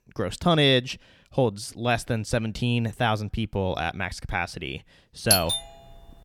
gross tonnage holds less than 17,000 people at max capacity. So